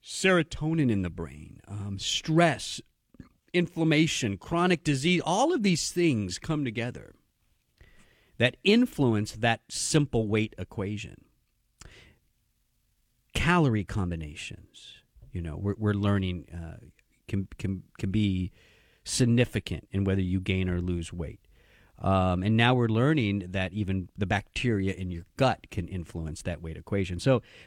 serotonin in the brain, um, stress, inflammation, chronic disease—all of these things come together that influence that simple weight equation calorie combinations you know we're, we're learning uh, can, can can be significant in whether you gain or lose weight um, and now we're learning that even the bacteria in your gut can influence that weight equation so